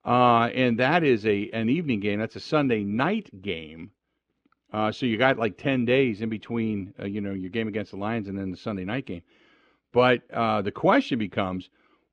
Uh, and that is a, an evening game, that's a Sunday night game. Uh, so you got like ten days in between, uh, you know, your game against the Lions and then the Sunday night game, but uh, the question becomes,